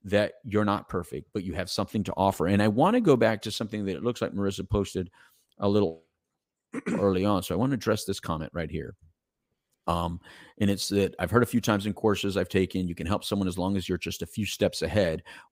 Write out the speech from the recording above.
that you're not perfect but you have something to offer and i want to go back to something that it looks like marissa posted a little early on so i want to address this comment right here um, and it's that I've heard a few times in courses I've taken you can help someone as long as you're just a few steps ahead,